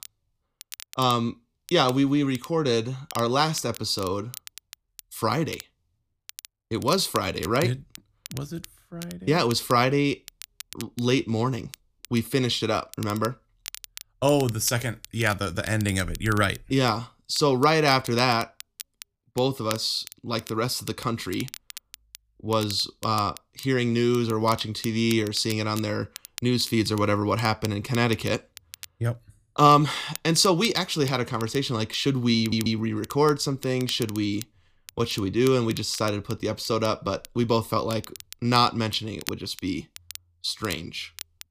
um yeah we we recorded our last episode friday it was friday right it, was it friday yeah it was friday late morning we finished it up remember oh the second yeah the, the ending of it you're right yeah so right after that both of us like the rest of the country was uh hearing news or watching tv or seeing it on their news feeds or whatever what happened in connecticut yep um and so we actually had a conversation like should we re-record something should we what should we do? And we just decided to put the episode up, but we both felt like not mentioning it would just be strange.